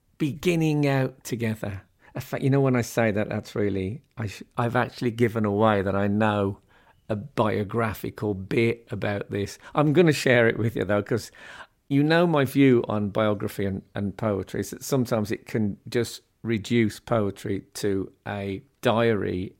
beginning out together. A fa- you know, when I say that, that's really, I sh- I've actually given away that I know a biographical bit about this. I'm going to share it with you though, because You know, my view on biography and and poetry is that sometimes it can just reduce poetry to a diary